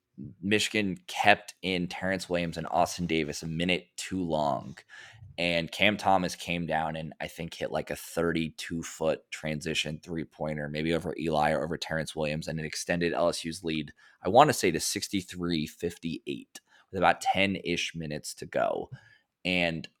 Michigan kept in Terrence Williams and Austin Davis a minute too long. And Cam Thomas came down and I think hit like a 32 foot transition three pointer, maybe over Eli or over Terrence Williams. And it an extended LSU's lead, I want to say to 63 58, with about 10 ish minutes to go. And